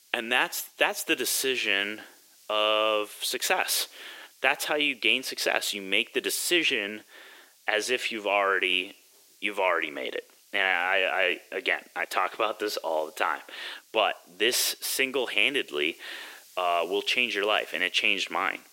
And that's that's the decision of success. That's how you gain success. You make the decision as if you've already you've already made it. And I, I again, I talk about this all the time, but this single handedly uh, will change your life, and it changed mine